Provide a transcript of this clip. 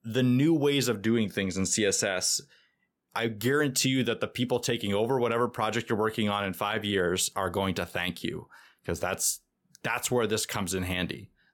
the new ways of doing things in CSS, I guarantee you that the people taking over whatever project you're working on in 5 years are going to thank you because that's that's where this comes in handy